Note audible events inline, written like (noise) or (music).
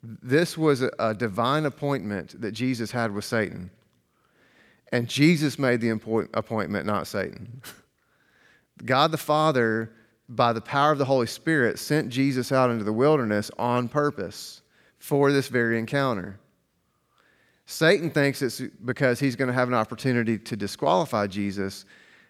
this was a, a divine appointment that jesus had with satan and jesus made the impo- appointment not satan (laughs) god the father by the power of the holy spirit sent jesus out into the wilderness on purpose for this very encounter Satan thinks it's because he's going to have an opportunity to disqualify Jesus.